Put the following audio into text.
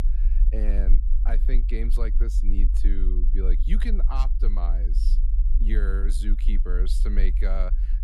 And. I think games like this need to be like you can optimize your zookeepers to make uh